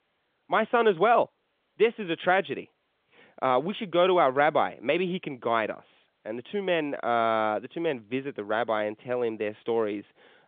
My son as well. This is a tragedy. Uh, we should go to our rabbi. Maybe he can guide us. And the two men, uh, the two men visit the rabbi and tell him their stories.